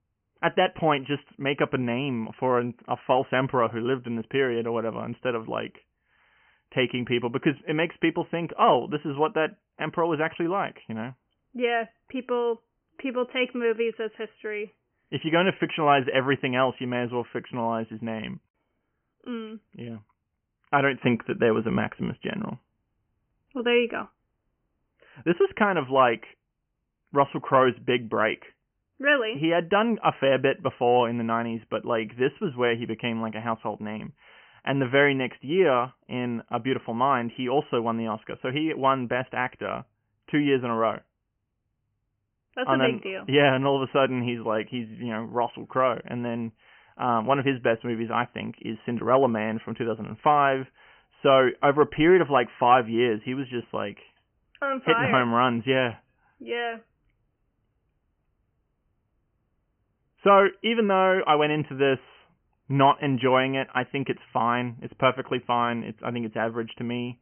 At that point, just make up a name for a a false emperor who lived in this period or whatever instead of like taking people because it makes people think, oh, this is what that emperor was actually like, you know? Yeah, people people take movies as history. If you're going to fictionalize everything else, you may as well fictionalize his name. Mm. Yeah. I don't think that there was a Maximus General. Well there you go. This was kind of like Russell Crowe's big break. Really? He had done a fair bit before in the 90s but like this was where he became like a household name. And the very next year in A Beautiful Mind he also won the Oscar. So he won best actor 2 years in a row. That's and a then, big deal. Yeah, and all of a sudden he's like he's you know Russell Crowe and then um, one of his best movies, I think, is Cinderella Man from 2005. So over a period of like five years, he was just like I'm hitting fired. home runs, yeah, yeah. So even though I went into this not enjoying it, I think it's fine. It's perfectly fine. It's, I think it's average to me.